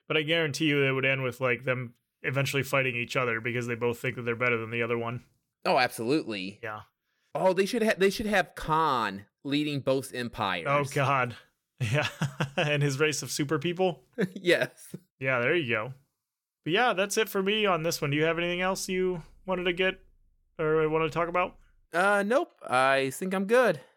but I guarantee you, it would end with like them eventually fighting each other because they both think that they're better than the other one. Oh, absolutely. Yeah. Oh, they should have. They should have Khan leading both empires. Oh God. Yeah. and his race of super people. yes. Yeah. There you go. But yeah, that's it for me on this one. Do you have anything else you wanted to get or want to talk about? Uh, nope. I think I'm good.